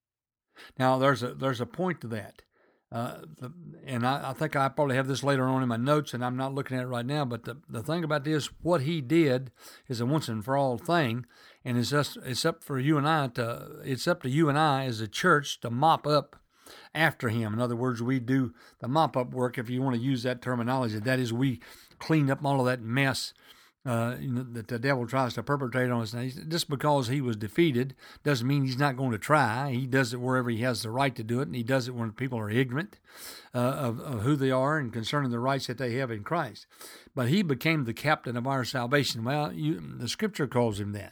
now there's a there's a point to that uh, the, and I, I think I probably have this later on in my notes and I'm not looking at it right now but the, the thing about this what he did is a once and for all thing and it's just it's up for you and I to it's up to you and I as a church to mop up after him in other words we do the mop-up work if you want to use that terminology that is we clean up all of that mess uh you know that the devil tries to perpetrate on us now, just because he was defeated doesn't mean he's not going to try he does it wherever he has the right to do it and he does it when people are ignorant uh, of, of who they are and concerning the rights that they have in christ but he became the captain of our salvation well you the scripture calls him